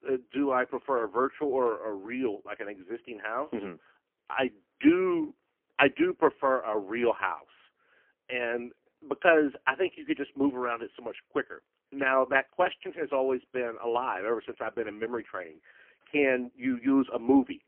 do I prefer a virtual or a real, like an existing house? Mm -hmm. I do, I do prefer a real house, and because I think you could just move around it so much quicker. Now that question has always been alive ever since I've been in memory training. Can you use a movie?